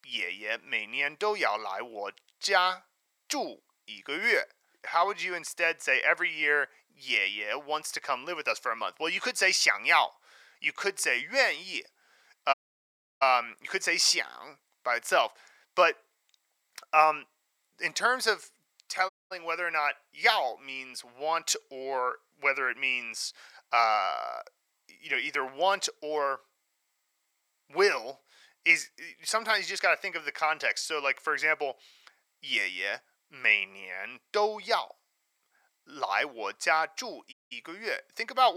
yeah, do yao lai how would you instead say every year yeah, yeah, wants to come live with us for a month. Well, you could say xiang yao. You could say yuan Um you could say xiang by itself. But um, in terms of telling whether or not yao means want or whether it means uh you know either want or will is sometimes you just gotta think of the context so like for example yeah yeah do think about